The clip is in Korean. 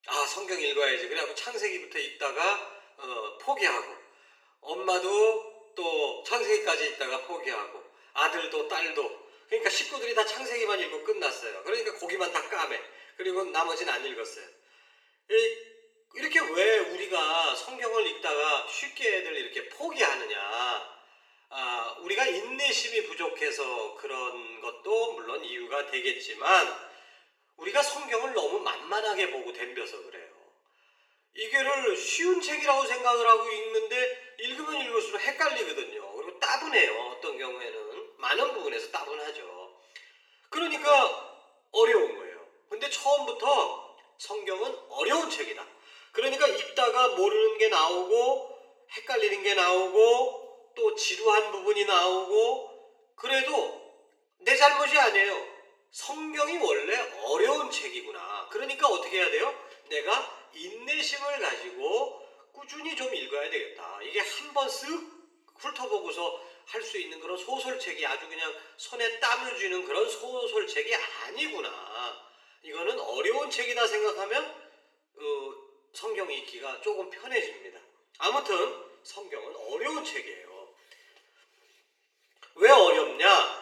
아 성경 읽어야지. 그래갖고 창세기부터 읽다가 어, 포기하고. 엄마도 또 창세기까지 읽다가 포기하고. 아들도 딸도. 그러니까 식구들이 다 창세기만 읽고 끝났어요 그러니까 거기만 다 까매 그리고 나머지는 안 읽었어요 이렇게 왜 우리가 성경을 읽다가 쉽게 애들 이렇게 포기하느냐 아, 우리가 인내심이 부족해서 그런 것도 물론 이유가 되겠지만 우리가 성경을 너무 만만하게 보고 덤벼서 그래요 이게를 쉬운 책이라고 생각을 하고 읽는데 읽으면 읽을수록 헷갈리거든요 그리고 따분해요 어떤 경우에는 많은 부분에서 따분하죠 그러니까 어려운 거예요 근데 처음부터 성경은 어려운 책이다 그러니까 읽다가 모르는 게 나오고 헷갈리는 게 나오고 또 지루한 부분이 나오고 그래도 내 잘못이 아니에요 성경이 원래 어려운 책이구나 그러니까 어떻게 해야 돼요? 내가 인내심을 가지고 꾸준히 좀 읽어야 되겠다 이게 한번쓱 훑어보고서 할수 있는 그런 소설책이 아주 그냥 손에 땀을 쥐는 그런 소설책이 아니구나 이거는 어려운 책이다 생각하면 성경 읽기가 조금 편해집니다 아무튼 성경은 어려운 책이에요 왜 어렵냐?